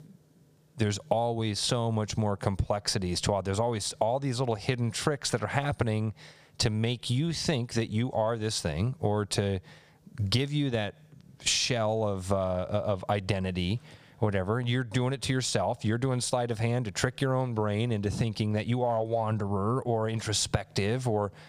there's always so much more complexities to all there's always all these little hidden tricks that are happening to make you think that you are this thing or to give you that shell of uh, of identity whatever, you're doing it to yourself, you're doing sleight of hand to trick your own brain into thinking that you are a wanderer or introspective or